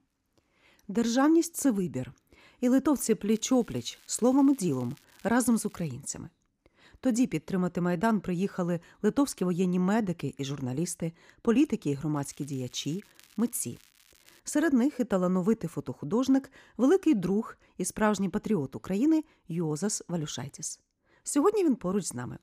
Державність це вибір, і литовці пліч опліч словом і ділом разом з українцями. Тоді підтримати Майдан приїхали литовські воєнні медики і журналісти, політики і громадські діячі, митці. Серед них і талановитий фотохудожник, великий друг і справжній патріот України Йозас Валюшайтіс. Сьогодні він поруч з нами.